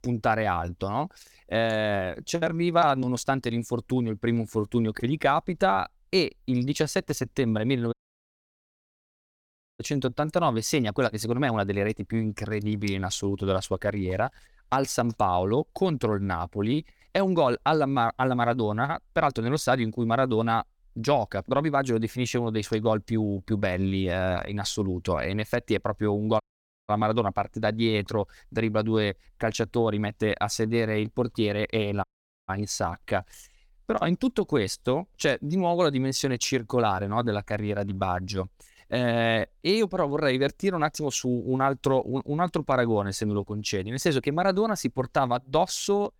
puntare alto. No? Eh, ci arriva nonostante l'infortunio, il primo infortunio che gli capita. E il 17 settembre 1989 segna quella che secondo me è una delle reti più incredibili in assoluto della sua carriera, al San Paolo contro il Napoli. È un gol alla, Mar- alla Maradona, peraltro nello stadio in cui Maradona gioca. Roby Baggio lo definisce uno dei suoi gol più, più belli eh, in assoluto. E in effetti è proprio un gol alla Maradona, parte da dietro, deriva due calciatori, mette a sedere il portiere e la insacca. Però in tutto questo c'è di nuovo la dimensione circolare no, della carriera di Baggio. Eh, e io però vorrei divertire un attimo su un altro, un, un altro paragone se me lo concedi nel senso che Maradona si portava addosso